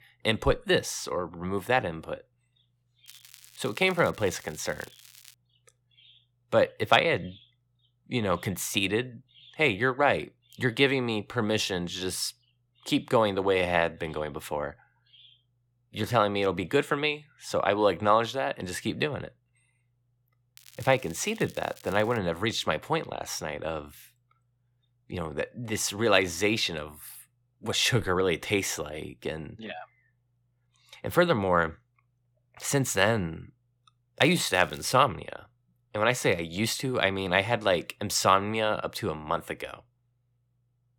input this or remove that input. So it came from a place of concern. But if I had, you know, conceded, hey, you're right. You're giving me permission to just keep going the way I had been going before. You're telling me it'll be good for me, so I will acknowledge that and just keep doing it. If I had conceded that, then I wouldn't have reached my point last night of. You know that this realization of what sugar really tastes like, and yeah. and furthermore, since then, I used to have insomnia. And when I say I used to, I mean I had like insomnia up to a month ago.